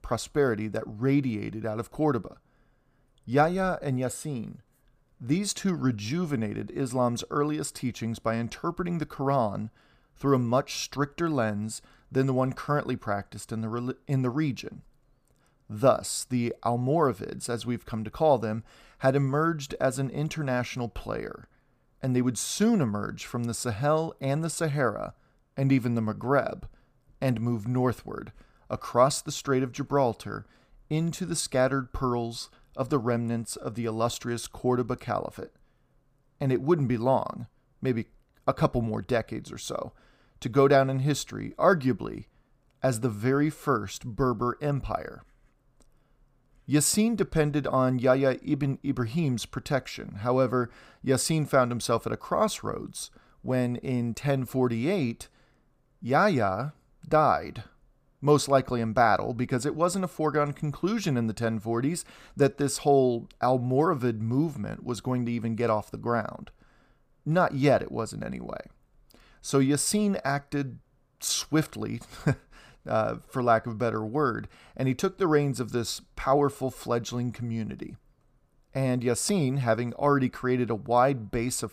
prosperity that radiated out of cordoba yahya and yasin. these two rejuvenated islam's earliest teachings by interpreting the quran through a much stricter lens than the one currently practiced in the, re- in the region thus the almoravids as we've come to call them had emerged as an international player. And they would soon emerge from the Sahel and the Sahara and even the Maghreb and move northward across the Strait of Gibraltar into the scattered pearls of the remnants of the illustrious Cordoba Caliphate. And it wouldn't be long, maybe a couple more decades or so, to go down in history, arguably as the very first Berber Empire. Yassin depended on Yahya ibn Ibrahim's protection. However, Yassin found himself at a crossroads when, in 1048, Yahya died, most likely in battle, because it wasn't a foregone conclusion in the 1040s that this whole Almoravid movement was going to even get off the ground. Not yet, it wasn't anyway. So Yassin acted swiftly. Uh, for lack of a better word, and he took the reins of this powerful fledgling community. And Yassin, having already created a wide base of